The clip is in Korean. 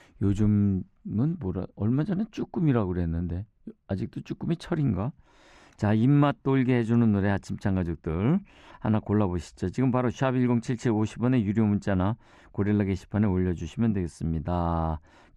요즘은 뭐라 얼마 전에 쭈꾸미라고 그랬는데 아직도 쭈꾸미 철인가? 자 입맛 돌게 해주는 노래 아침 찬가족들 하나 골라보시죠 지금 바로 샵1077 5 0원의 유료 문자나 고릴라 게시판에 올려주시면 되겠습니다